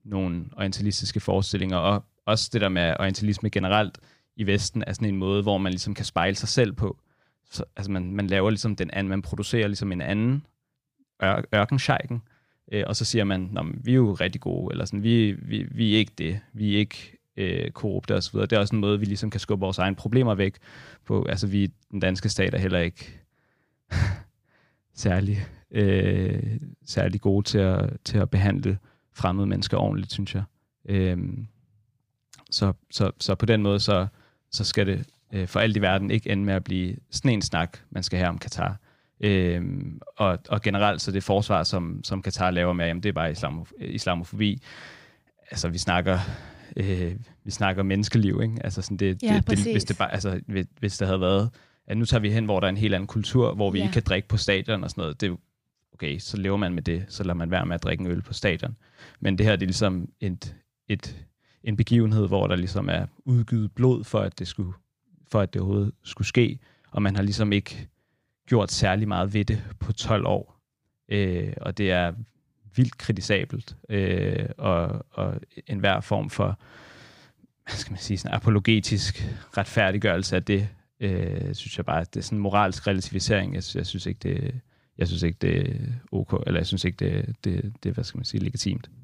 nogle orientalistiske forestillinger, og også det der med orientalisme generelt i Vesten, er sådan en måde, hvor man ligesom kan spejle sig selv på. Så, altså man, man laver ligesom den anden, man producerer ligesom en anden ør øh, og så siger man, at vi er jo rigtig gode, eller sådan, vi, vi, vi er ikke det, vi er ikke øh, korrupte osv. Det er også en måde, vi ligesom kan skubbe vores egne problemer væk på, altså vi den danske stat er heller ikke særlig, øh, særlig, gode til at, til at behandle fremmede mennesker ordentligt, synes jeg. Øhm, så, så, så på den måde, så, så skal det for alt i verden ikke ende med at blive sådan en snak, man skal have om Katar. Øhm, og, og generelt, så det forsvar, som, som Katar laver med, jamen, det er bare islamof- islamofobi. Altså, vi snakker... Øh, vi snakker om menneskeliv, ikke? Altså sådan det, ja, det, det, hvis, det bare, altså, hvis, det havde været, at nu tager vi hen, hvor der er en helt anden kultur, hvor vi ja. ikke kan drikke på stadion og sådan noget, det, okay, så lever man med det, så lader man være med at drikke en øl på stadion. Men det her det er ligesom et, et, en begivenhed, hvor der ligesom er udgivet blod for at, det skulle, for, at det overhovedet skulle ske, og man har ligesom ikke gjort særlig meget ved det på 12 år. Øh, og det er vildt kritisabelt, øh, og hver og form for, hvad skal man sige, en apologetisk retfærdiggørelse af det, øh, synes jeg bare, det er sådan en moralsk relativisering, jeg synes, jeg synes ikke det... Jeg synes ikke, det er ok, eller jeg synes ikke, det er, det er hvad skal man sige, legitimt.